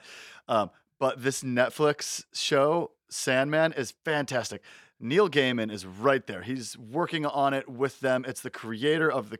Um, but this Netflix show Sandman is fantastic. Neil Gaiman is right there. He's working on it with them. It's the creator of the